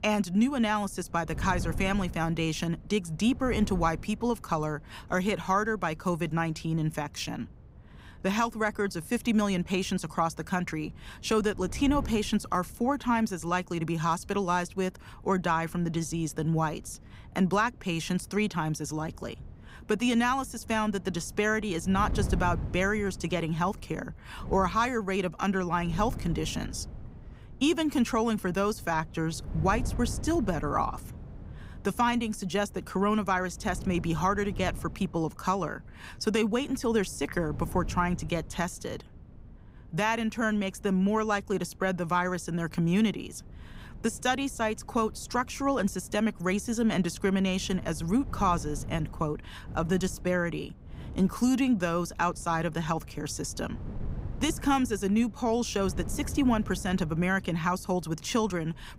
And new analysis by the Kaiser Family Foundation digs deeper into why people of color are hit harder by COVID 19 infection. The health records of 50 million patients across the country show that Latino patients are four times as likely to be hospitalized with or die from the disease than whites, and black patients three times as likely. But the analysis found that the disparity is not just about barriers to getting health care or a higher rate of underlying health conditions. Even controlling for those factors, whites were still better off. The findings suggest that coronavirus tests may be harder to get for people of color, so they wait until they're sicker before trying to get tested. That in turn makes them more likely to spread the virus in their communities. The study cites, quote, structural and systemic racism and discrimination as root causes, end quote, of the disparity, including those outside of the healthcare system. This comes as a new poll shows that 61% of American households with children